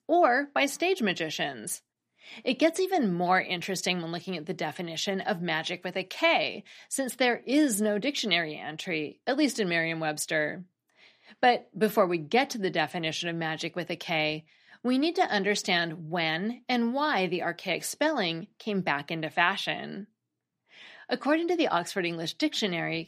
or by stage magicians. It gets even more interesting when looking at the definition of magic with a K, since there is no dictionary entry, at least in Merriam-Webster. But before we get to the definition of magic with a K, we need to understand when and why the archaic spelling came back into fashion. According to the Oxford English Dictionary,